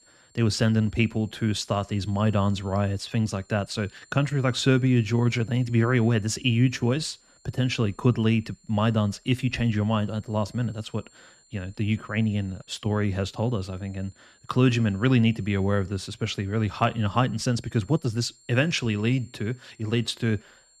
they were sending people to start these maidans riots things like that so countries like serbia georgia they need to be very aware this eu choice potentially could lead to maidans if you change your mind at the last minute that's what you know the ukrainian story has told us i think and clergymen really need to be aware of this especially really in a heightened sense because what does this eventually lead to it leads to